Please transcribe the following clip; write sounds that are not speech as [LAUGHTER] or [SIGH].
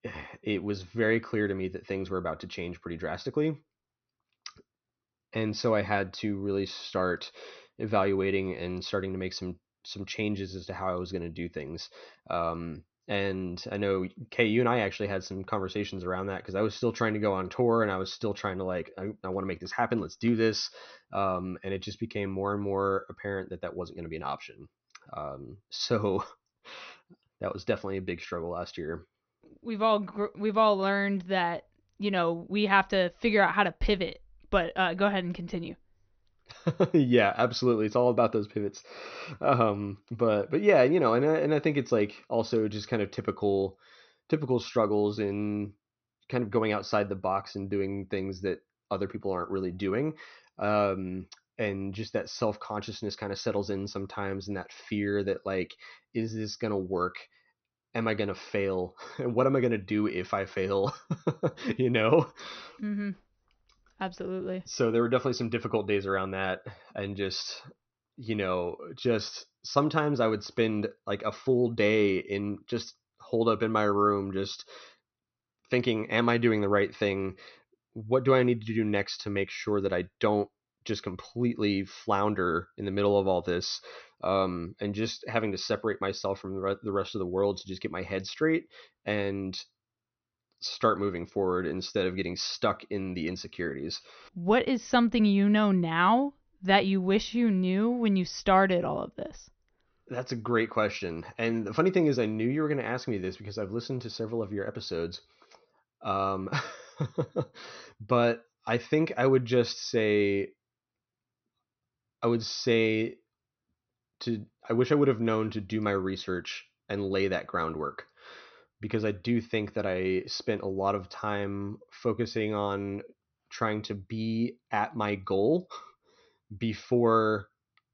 it was very clear to me that things were about to change pretty drastically and so i had to really start evaluating and starting to make some some changes as to how i was going to do things um and i know kay you and i actually had some conversations around that because i was still trying to go on tour and i was still trying to like i, I want to make this happen let's do this um, and it just became more and more apparent that that wasn't going to be an option um, so that was definitely a big struggle last year we've all gr- we've all learned that you know we have to figure out how to pivot but uh, go ahead and continue [LAUGHS] yeah absolutely it's all about those pivots um but but yeah you know and I, and i think it's like also just kind of typical typical struggles in kind of going outside the box and doing things that other people aren't really doing um and just that self-consciousness kind of settles in sometimes and that fear that like is this gonna work am i gonna fail and what am i gonna do if i fail [LAUGHS] you know mm-hmm Absolutely. So there were definitely some difficult days around that. And just, you know, just sometimes I would spend like a full day in just hold up in my room, just thinking, am I doing the right thing? What do I need to do next to make sure that I don't just completely flounder in the middle of all this? Um, and just having to separate myself from the rest of the world to just get my head straight. And start moving forward instead of getting stuck in the insecurities what is something you know now that you wish you knew when you started all of this that's a great question and the funny thing is i knew you were going to ask me this because i've listened to several of your episodes um, [LAUGHS] but i think i would just say i would say to i wish i would have known to do my research and lay that groundwork because I do think that I spent a lot of time focusing on trying to be at my goal before